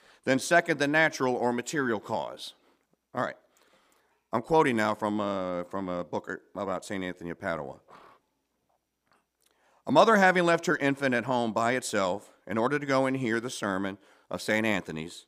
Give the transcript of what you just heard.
then second the natural or material cause all right i'm quoting now from a, from a book about st anthony of padua a mother having left her infant at home by itself in order to go and hear the sermon of St. Anthony's,